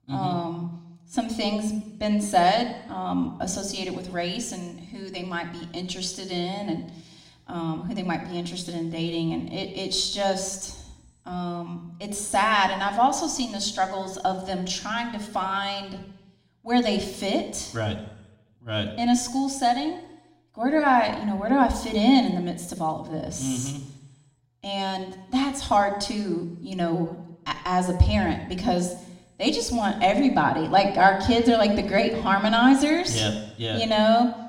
mm-hmm. um some things been said um, associated with race and who they might be interested in and um, who they might be interested in dating and it, it's just um, it's sad and i've also seen the struggles of them trying to find where they fit right right in a school setting where do i you know where do i fit in in the midst of all of this mm-hmm. and that's hard to you know as a parent because they just want everybody. Like our kids are like the great harmonizers. Yeah, yeah. You know,